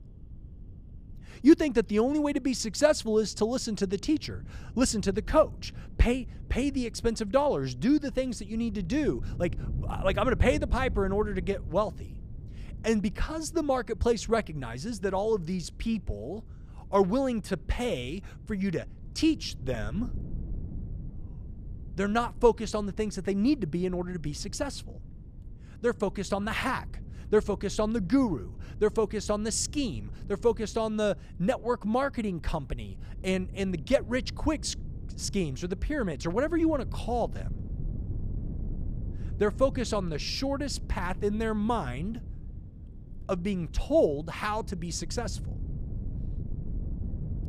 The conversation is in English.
You think that the only way to be successful is to listen to the teacher, listen to the coach, pay pay the expensive dollars, do the things that you need to do. Like like I'm going to pay the piper in order to get wealthy. And because the marketplace recognizes that all of these people are willing to pay for you to teach them, they're not focused on the things that they need to be in order to be successful. They're focused on the hack. They're focused on the guru. They're focused on the scheme. They're focused on the network marketing company and, and the get rich quick s- schemes or the pyramids or whatever you want to call them. They're focused on the shortest path in their mind of being told how to be successful.